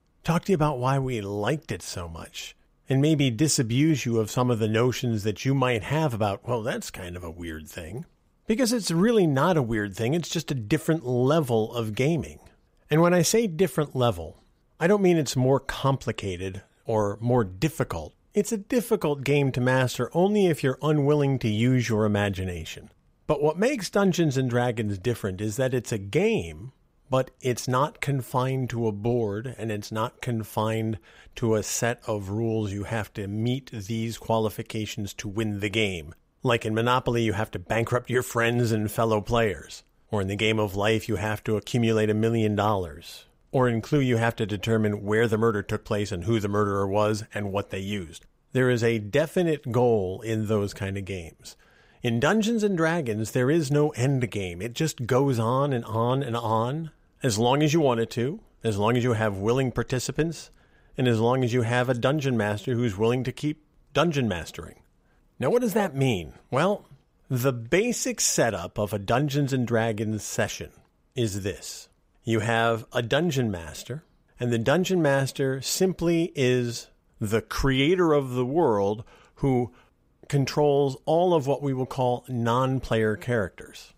talk to you about why we liked it so much, and maybe disabuse you of some of the notions that you might have about, well, that's kind of a weird thing. Because it's really not a weird thing, it's just a different level of gaming. And when I say different level, I don't mean it's more complicated or more difficult. It's a difficult game to master only if you're unwilling to use your imagination. But what makes Dungeons and Dragons different is that it's a game, but it's not confined to a board and it's not confined to a set of rules. You have to meet these qualifications to win the game. Like in Monopoly, you have to bankrupt your friends and fellow players. Or in the game of life, you have to accumulate a million dollars. Or in Clue, you have to determine where the murder took place and who the murderer was and what they used. There is a definite goal in those kind of games. In Dungeons and Dragons, there is no end game. It just goes on and on and on as long as you want it to, as long as you have willing participants, and as long as you have a dungeon master who's willing to keep dungeon mastering. Now, what does that mean? Well, the basic setup of a Dungeons and Dragons session is this you have a dungeon master, and the dungeon master simply is the creator of the world who controls all of what we will call non player characters.